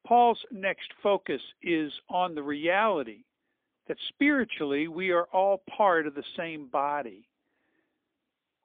Paul's next focus is on the reality that spiritually we are all part of the same body.